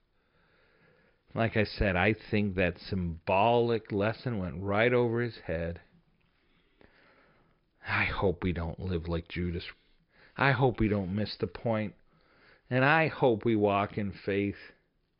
Like I said, I think that symbolic lesson went right over his head. I hope we don't live like Judas. I hope we don't miss the point. And I hope we walk in faith.